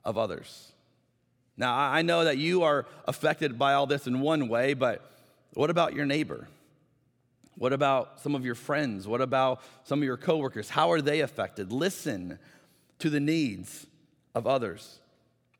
of others. Now, I know that you are affected by all this in one way, but what about your neighbor? What about some of your friends? What about some of your coworkers? How are they affected? Listen to the needs of others.